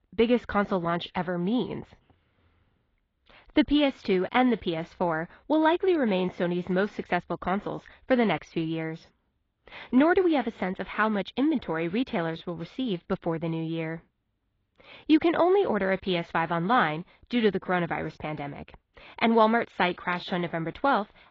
biggest console launch ever means. The PS2 and the PS4 will likely remain Sony's most successful consoles for the next few years. Nor do we have a sense of how much inventory retailers will receive before the new year. You can only order a PS5 online due to the coronavirus pandemic, and Walmart's site crashed on November 12th